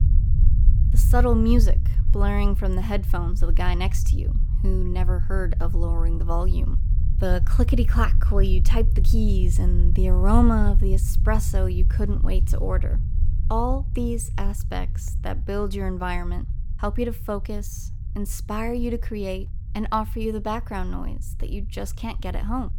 the subtle music blurring from the headphones of the guy next to you who never heard of lowering the volume the clickety clack while you type the keys and the aroma of the espresso you couldn't wait to order all these aspects that build your environment. Help you to focus, inspire you to create, and offer you the background noise that you just can't get at home.